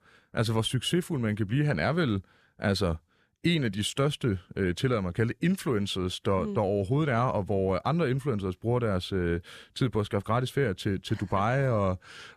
altså hvor succesfuld man kan blive, han er vel altså en af de største, øh, lad at kalde det influencers, der, mm. der overhovedet er, og hvor øh, andre influencers bruger deres øh, tid på at skaffe gratis ferie til, til Dubai, og,